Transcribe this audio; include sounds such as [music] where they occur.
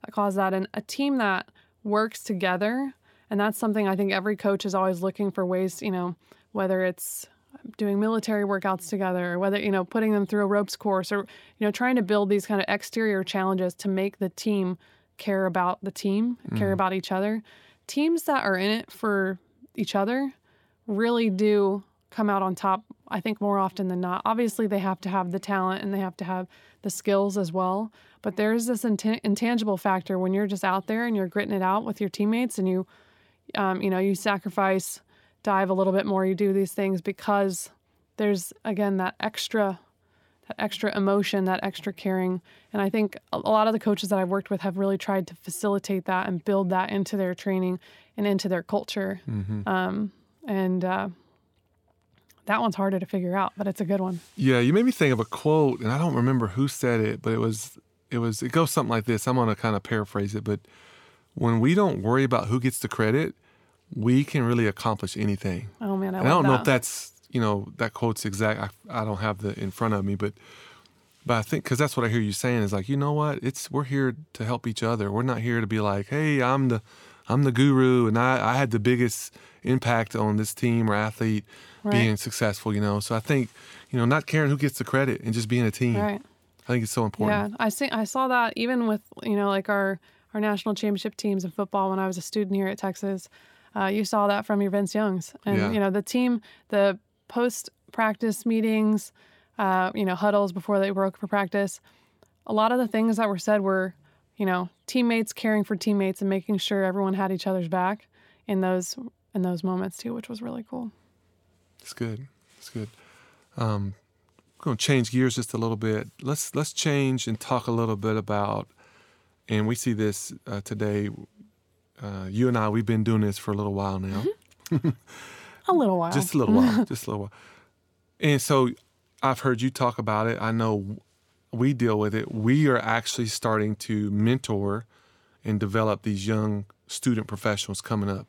that caused that? And a team that works together, and that's something I think every coach is always looking for ways. You know, whether it's Doing military workouts together, whether you know, putting them through a ropes course, or you know, trying to build these kind of exterior challenges to make the team care about the team, mm. care about each other. Teams that are in it for each other really do come out on top, I think, more often than not. Obviously, they have to have the talent and they have to have the skills as well, but there's this intangible factor when you're just out there and you're gritting it out with your teammates and you, um, you know, you sacrifice. Dive a little bit more. You do these things because there's again that extra, that extra emotion, that extra caring. And I think a lot of the coaches that I've worked with have really tried to facilitate that and build that into their training and into their culture. Mm-hmm. Um, and uh, that one's harder to figure out, but it's a good one. Yeah, you made me think of a quote, and I don't remember who said it, but it was it was it goes something like this. I'm gonna kind of paraphrase it, but when we don't worry about who gets the credit. We can really accomplish anything. Oh man, I, and like I don't that. know if that's you know that quote's exact. I, I don't have the in front of me, but but I think because that's what I hear you saying is like you know what it's we're here to help each other. We're not here to be like hey I'm the I'm the guru and I I had the biggest impact on this team or athlete right. being successful. You know, so I think you know not caring who gets the credit and just being a team. Right. I think it's so important. Yeah, I see, I saw that even with you know like our our national championship teams in football when I was a student here at Texas. Uh, you saw that from your vince young's and yeah. you know the team the post practice meetings uh, you know huddles before they broke for practice a lot of the things that were said were you know teammates caring for teammates and making sure everyone had each other's back in those in those moments too which was really cool it's good it's good um i gonna change gears just a little bit let's let's change and talk a little bit about and we see this uh, today uh, you and I we've been doing this for a little while now, mm-hmm. [laughs] a little while just a little while [laughs] just a little while, and so I've heard you talk about it. I know we deal with it. We are actually starting to mentor and develop these young student professionals coming up,